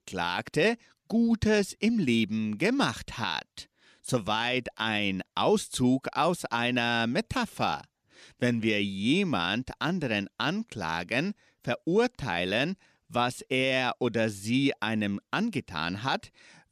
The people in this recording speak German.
Gutes im Leben gemacht hat. Soweit ein Auszug aus einer Metapher. Wenn wir jemand anderen anklagen, verurteilen, was er oder sie einem angetan hat,